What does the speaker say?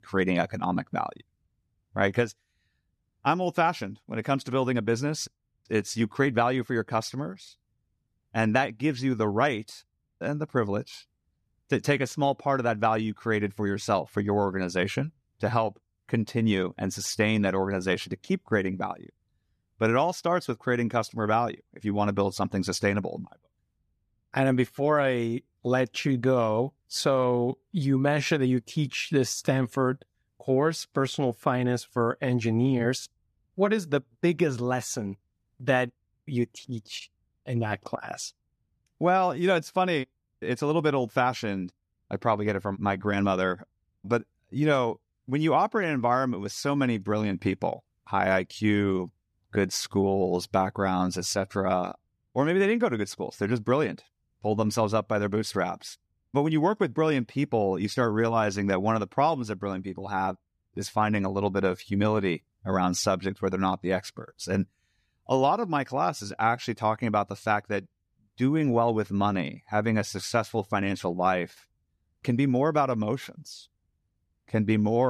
creating economic value? Right. Because I'm old fashioned when it comes to building a business. It's you create value for your customers, and that gives you the right and the privilege to take a small part of that value created for yourself, for your organization, to help continue and sustain that organization to keep creating value. But it all starts with creating customer value if you want to build something sustainable, in my book. And then before I let you go, so you mentioned that you teach this Stanford. Course personal finance for engineers. What is the biggest lesson that you teach in that class? Well, you know, it's funny. It's a little bit old-fashioned. I probably get it from my grandmother. But you know, when you operate an environment with so many brilliant people, high IQ, good schools backgrounds, etc., or maybe they didn't go to good schools. They're just brilliant. Pull themselves up by their bootstraps. But when you work with brilliant people, you start realizing that one of the problems that brilliant people have is finding a little bit of humility around subjects where they're not the experts. And a lot of my class is actually talking about the fact that doing well with money, having a successful financial life can be more about emotions, can be